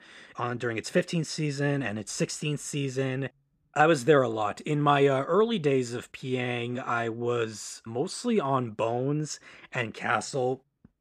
on during its 15th season and its 16th season i was there a lot in my uh, early days of pAing i was mostly on bones and castle